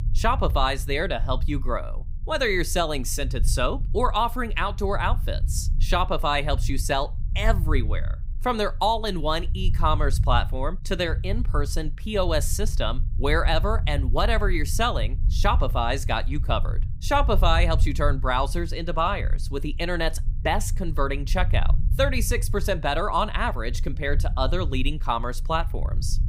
Shopify's there to help you grow. Whether you're selling scented soap or offering outdoor outfits, Shopify helps you sell everywhere. From their all in one e commerce platform to their in person POS system, wherever and whatever you're selling, Shopify's got you covered. Shopify helps you turn browsers into buyers with the internet's best converting checkout, 36% better on average compared to other leading commerce platforms,